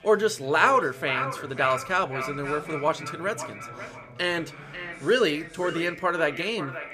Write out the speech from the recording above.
or just louder fans for the Dallas Cowboys than there were for the Washington Redskins. And really, toward the end part of that game,